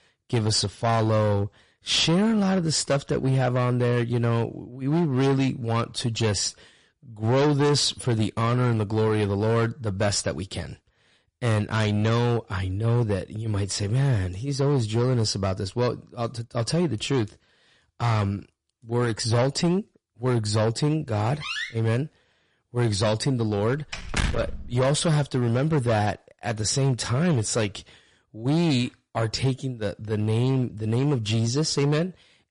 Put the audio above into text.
give us a follow. Share a lot of the stuff that we have on there, you know we, we really want to just grow this for the honor and the glory of the Lord the best that we can, and I know I know that you might say, man, he's always drilling us about this well i' I'll, t- I'll tell you the truth um we're exalting, we're exalting God, amen, we're exalting the Lord, but you also have to remember that at the same time it's like we are taking the the name the name of Jesus amen